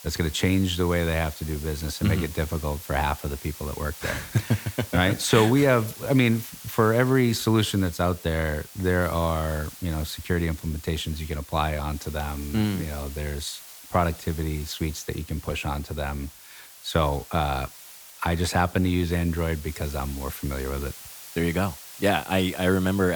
that's going to change the way they have to do business and make mm-hmm. it difficult for half of the people that work there right so we have i mean f- for every solution that's out there there are you know security implementations you can apply onto them mm. you know there's productivity suites that you can push onto them so uh, i just happen to use android because i'm more familiar with it there you go yeah i i remember